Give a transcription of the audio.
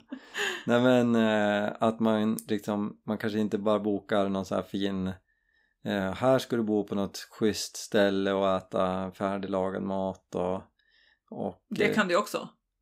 Nej men eh, att man liksom man kanske inte bara bokar någon så här fin eh, här ska du bo på något schysst ställe och äta färdiglagad mat och, och... Det kan eh, du också.